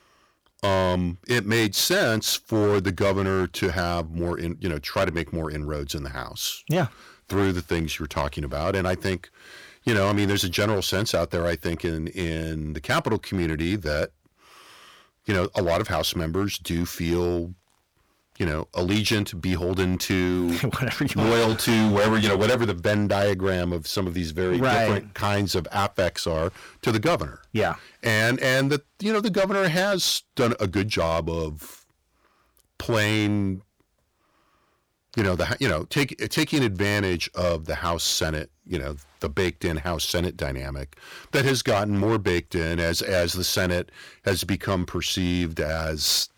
Um, it made sense for the governor to have more, in you know, try to make more inroads in the House. Yeah, through the things you're talking about, and I think, you know, I mean, there's a general sense out there. I think in in the Capitol community that. You know, a lot of House members do feel, you know, allegiant, beholden to whatever you loyal want. to, wherever, you know, whatever the Venn diagram of some of these very right. different kinds of affects are to the governor. Yeah. And and that, you know, the governor has done a good job of playing you know, the, you know take, taking advantage of the House-Senate, you know, the baked-in House-Senate dynamic that has gotten more baked in as as the Senate has become perceived as,